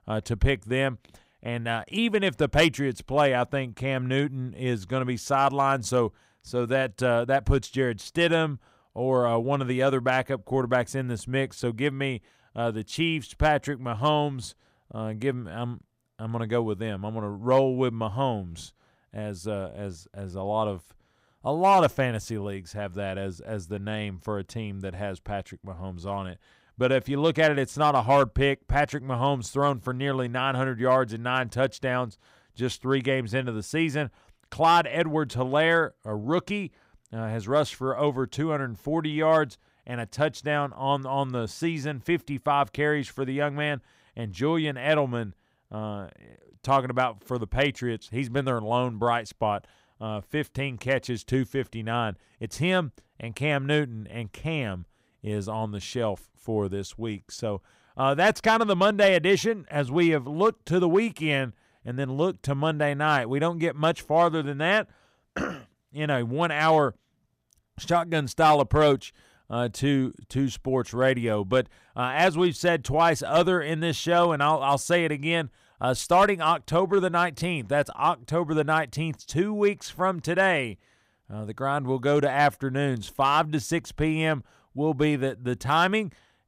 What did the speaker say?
uh, to pick them, and uh, even if the Patriots play, I think Cam Newton is gonna be sidelined. So so that uh, that puts Jared Stidham. Or uh, one of the other backup quarterbacks in this mix. So give me uh, the Chiefs, Patrick Mahomes. Uh, give them, I'm I'm gonna go with them. I'm gonna roll with Mahomes as, uh, as as a lot of a lot of fantasy leagues have that as as the name for a team that has Patrick Mahomes on it. But if you look at it, it's not a hard pick. Patrick Mahomes thrown for nearly 900 yards and nine touchdowns just three games into the season. Clyde edwards hilaire a rookie. Uh, has rushed for over 240 yards and a touchdown on on the season. 55 carries for the young man. And Julian Edelman, uh, talking about for the Patriots, he's been their lone bright spot. Uh, 15 catches, 259. It's him and Cam Newton. And Cam is on the shelf for this week. So uh, that's kind of the Monday edition. As we have looked to the weekend and then look to Monday night. We don't get much farther than that. In a one-hour shotgun-style approach uh, to to sports radio, but uh, as we've said twice other in this show, and I'll, I'll say it again, uh, starting October the nineteenth—that's October the nineteenth—two weeks from today, uh, the grind will go to afternoons, five to six p.m. will be the, the timing,